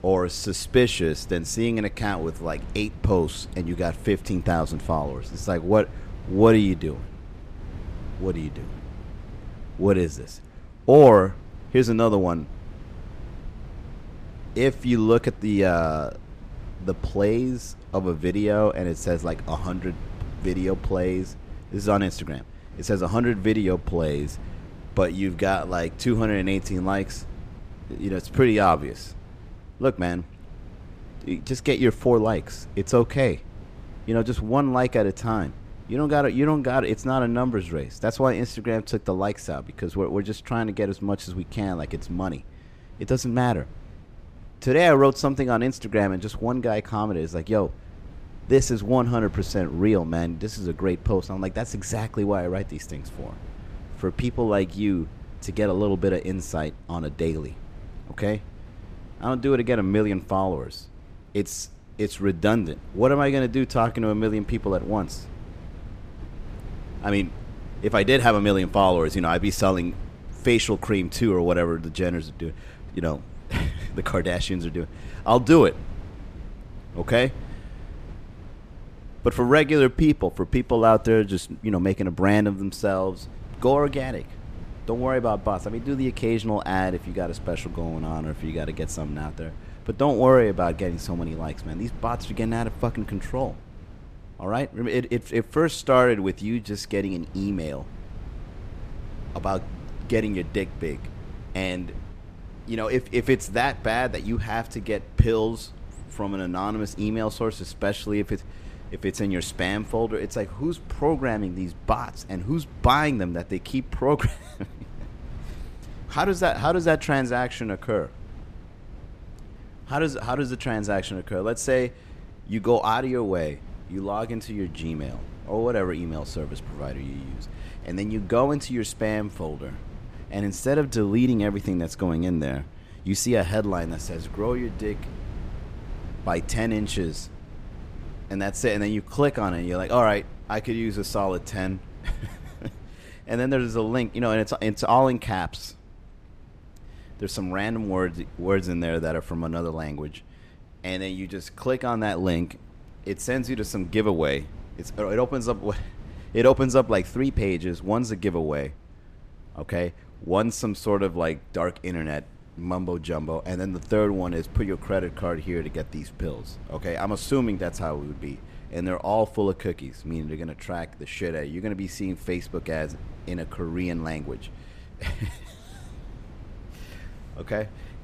or suspicious than seeing an account with like eight posts and you got fifteen thousand followers. It's like what what are you doing? What are you doing? What is this? Or here's another one. If you look at the uh the plays of a video and it says like a hundred video plays this is on Instagram. It says hundred video plays but you've got like two hundred and eighteen likes you know it's pretty obvious look man just get your four likes it's okay you know just one like at a time you don't got you don't got it's not a numbers race that's why instagram took the likes out because we're we're just trying to get as much as we can like it's money it doesn't matter today i wrote something on instagram and just one guy commented is like yo this is 100% real man this is a great post i'm like that's exactly why i write these things for for people like you to get a little bit of insight on a daily Okay? I don't do it to get a million followers. It's, it's redundant. What am I going to do talking to a million people at once? I mean, if I did have a million followers, you know, I'd be selling facial cream too, or whatever the Jenners are doing, you know, the Kardashians are doing. I'll do it. Okay? But for regular people, for people out there just, you know, making a brand of themselves, go organic. Don't worry about bots. I mean, do the occasional ad if you got a special going on, or if you got to get something out there. But don't worry about getting so many likes, man. These bots are getting out of fucking control. All right. It it it first started with you just getting an email about getting your dick big, and you know if if it's that bad that you have to get pills from an anonymous email source, especially if it's if it's in your spam folder it's like who's programming these bots and who's buying them that they keep programming how does that how does that transaction occur how does how does the transaction occur let's say you go out of your way you log into your gmail or whatever email service provider you use and then you go into your spam folder and instead of deleting everything that's going in there you see a headline that says grow your dick by 10 inches and that's it and then you click on it and you're like all right i could use a solid 10 and then there's a link you know and it's, it's all in caps there's some random words words in there that are from another language and then you just click on that link it sends you to some giveaway it's it opens up what it opens up like three pages one's a giveaway okay One's some sort of like dark internet Mumbo jumbo, and then the third one is put your credit card here to get these pills. Okay, I'm assuming that's how it would be, and they're all full of cookies. Meaning they're gonna track the shit out. You're gonna be seeing Facebook ads in a Korean language. okay,